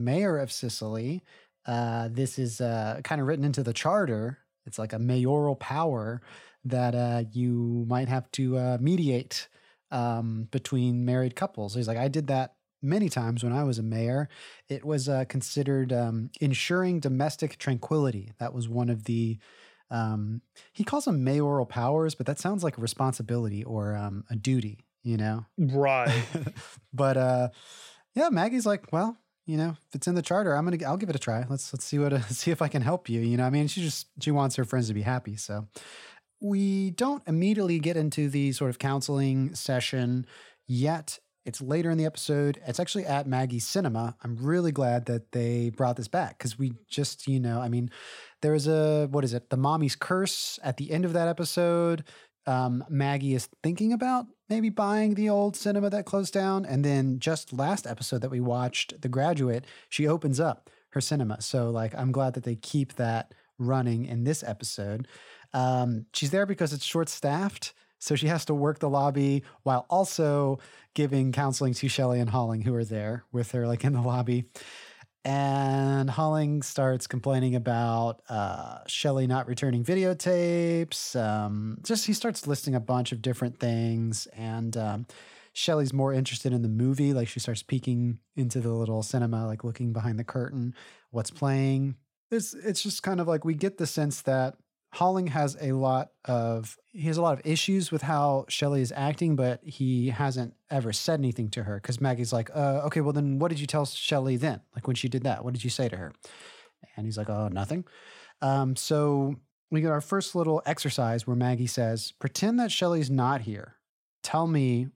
mayor of Sicily, uh, this is uh, kind of written into the charter it's like a mayoral power that uh, you might have to uh, mediate um, between married couples he's like i did that many times when i was a mayor it was uh, considered um, ensuring domestic tranquility that was one of the um, he calls them mayoral powers but that sounds like a responsibility or um, a duty you know right but uh, yeah maggie's like well you know, if it's in the charter, I'm gonna—I'll give it a try. Let's let's see what—see uh, if I can help you. You know, I mean, she just she wants her friends to be happy. So we don't immediately get into the sort of counseling session yet. It's later in the episode. It's actually at Maggie's cinema. I'm really glad that they brought this back because we just—you know—I mean, there is a what is it? The mommy's curse at the end of that episode. Um, Maggie is thinking about maybe buying the old cinema that closed down and then just last episode that we watched the graduate she opens up her cinema so like i'm glad that they keep that running in this episode um, she's there because it's short staffed so she has to work the lobby while also giving counseling to shelley and holling who are there with her like in the lobby and Holling starts complaining about uh, Shelly not returning videotapes. Um, just he starts listing a bunch of different things. And um, Shelly's more interested in the movie. Like she starts peeking into the little cinema, like looking behind the curtain, what's playing. It's, it's just kind of like we get the sense that. Holling has a lot of he has a lot of issues with how Shelley is acting, but he hasn't ever said anything to her because Maggie's like, uh, okay, well, then what did you tell Shelley then? Like when she did that, what did you say to her? And he's like, oh, nothing. Um, so we got our first little exercise where Maggie says, pretend that Shelley's not here. Tell me